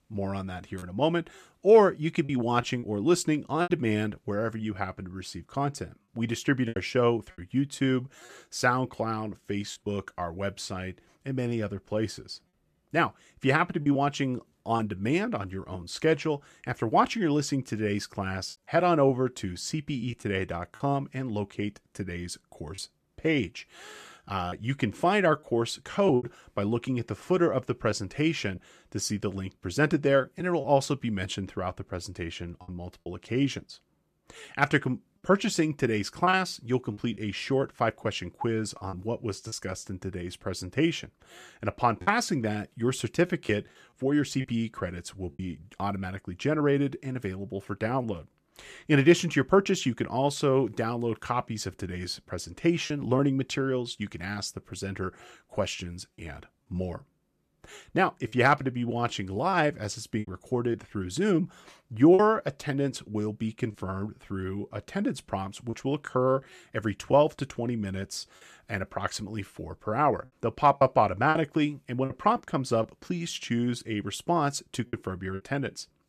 More on that here in a moment. Or you could be watching or listening on demand wherever you happen to receive content. We distribute our show through YouTube, SoundCloud, Facebook, our website, and many other places. Now, if you happen to be watching on demand on your own schedule, after watching or listening to today's class, head on over to cpetoday.com and locate today's course page. Uh, you can find our course code by looking at the footer of the presentation to see the link presented there, and it will also be mentioned throughout the presentation on multiple occasions. After com- purchasing today's class, you'll complete a short five question quiz on what was discussed in today's presentation. And upon passing that, your certificate for your CPE credits will be automatically generated and available for download. In addition to your purchase, you can also download copies of today's presentation, learning materials, you can ask the presenter questions, and more. Now, if you happen to be watching live as it's being recorded through Zoom, your attendance will be confirmed through attendance prompts, which will occur every 12 to 20 minutes and approximately four per hour. They'll pop up automatically, and when a prompt comes up, please choose a response to confirm your attendance.